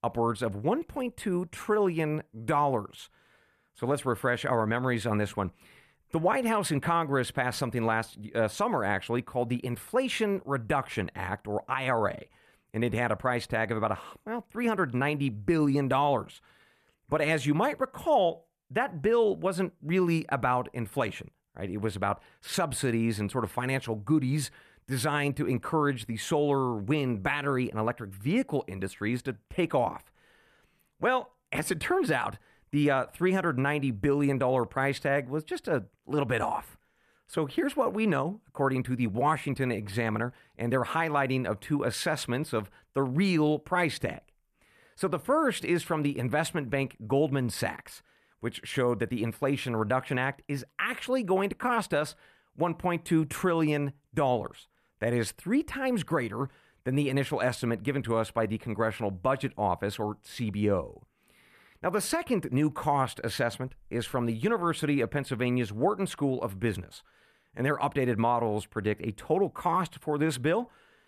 upwards of $1.2 trillion. So, let's refresh our memories on this one. The White House and Congress passed something last uh, summer, actually, called the Inflation Reduction Act, or IRA, and it had a price tag of about a, well, $390 billion. But as you might recall, that bill wasn't really about inflation, right? It was about subsidies and sort of financial goodies designed to encourage the solar, wind, battery and electric vehicle industries to take off. Well, as it turns out, the uh, $390 billion price tag was just a little bit off. So here's what we know, according to the Washington Examiner and their highlighting of two assessments of the real price tag. So, the first is from the investment bank Goldman Sachs, which showed that the Inflation Reduction Act is actually going to cost us $1.2 trillion. That is three times greater than the initial estimate given to us by the Congressional Budget Office, or CBO. Now, the second new cost assessment is from the University of Pennsylvania's Wharton School of Business. And their updated models predict a total cost for this bill